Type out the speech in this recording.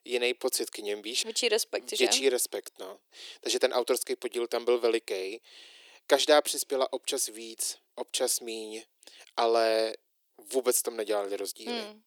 jiný pocit k něm, víš? Větší respekt, Větší že? respekt no. Takže ten autorský podíl tam byl veliký. Každá přispěla občas víc, občas míň, ale vůbec tam nedělali rozdíly.